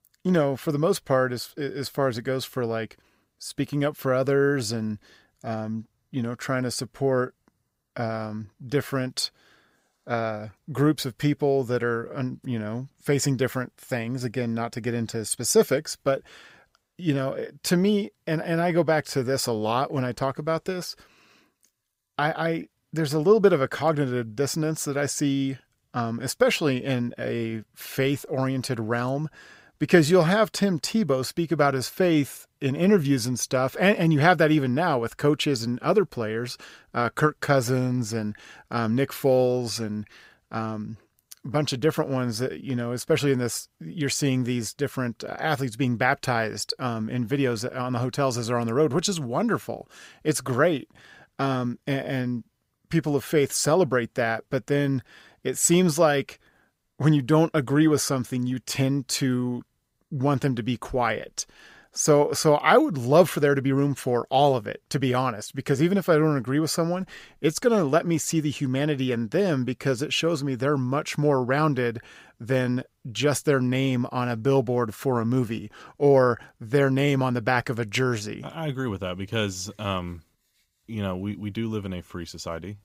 you know, for the most part, as, as far as it goes for like speaking up for others and, um, you know, trying to support um, different uh, groups of people that are, you know, facing different things. Again, not to get into specifics, but. You know, to me, and, and I go back to this a lot when I talk about this. I, I there's a little bit of a cognitive dissonance that I see, um, especially in a faith oriented realm, because you'll have Tim Tebow speak about his faith in interviews and stuff, and and you have that even now with coaches and other players, uh, Kirk Cousins and um, Nick Foles and. Um, Bunch of different ones that you know, especially in this, you're seeing these different athletes being baptized um, in videos on the hotels as they're on the road, which is wonderful, it's great. Um, and people of faith celebrate that, but then it seems like when you don't agree with something, you tend to want them to be quiet. So so I would love for there to be room for all of it, to be honest, because even if I don't agree with someone, it's gonna let me see the humanity in them because it shows me they're much more rounded than just their name on a billboard for a movie or their name on the back of a jersey. I agree with that because um, you know, we, we do live in a free society.